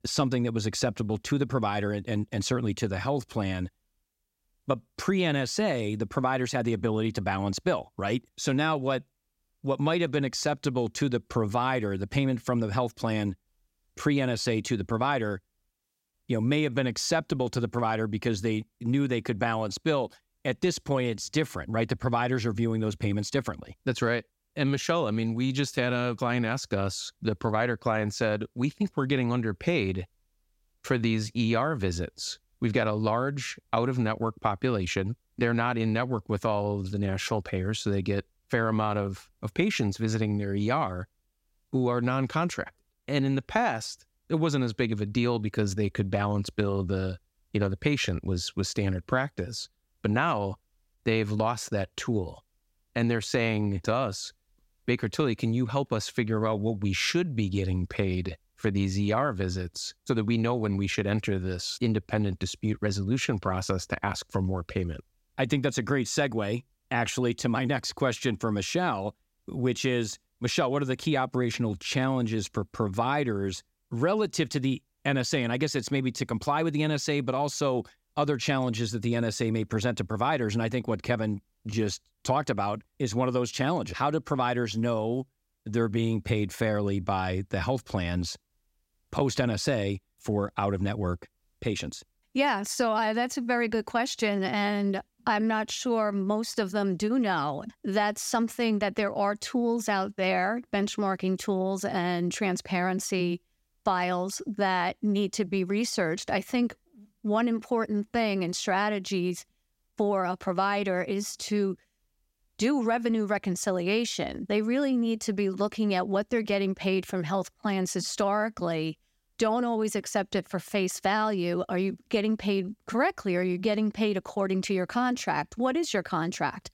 something that was acceptable to the provider and, and, and certainly to the health plan. But pre NSA, the providers had the ability to balance bill, right? So now, what, what might have been acceptable to the provider, the payment from the health plan pre NSA to the provider, you know, may have been acceptable to the provider because they knew they could balance bill. At this point, it's different, right? The providers are viewing those payments differently. That's right. And Michelle, I mean, we just had a client ask us, the provider client said, we think we're getting underpaid for these ER visits. We've got a large out of network population. They're not in network with all of the national payers, so they get a fair amount of, of patients visiting their ER who are non contract. And in the past, it wasn't as big of a deal because they could balance bill the, you know, the patient was was standard practice. But now they've lost that tool. And they're saying to us, Baker Tilly, can you help us figure out what we should be getting paid for these ER visits so that we know when we should enter this independent dispute resolution process to ask for more payment? I think that's a great segue, actually, to my next question for Michelle, which is Michelle, what are the key operational challenges for providers relative to the NSA? And I guess it's maybe to comply with the NSA, but also. Other challenges that the NSA may present to providers. And I think what Kevin just talked about is one of those challenges. How do providers know they're being paid fairly by the health plans post NSA for out of network patients? Yeah, so I, that's a very good question. And I'm not sure most of them do know. That's something that there are tools out there benchmarking tools and transparency files that need to be researched. I think. One important thing and strategies for a provider is to do revenue reconciliation. They really need to be looking at what they're getting paid from health plans historically. Don't always accept it for face value. Are you getting paid correctly? Are you getting paid according to your contract? What is your contract?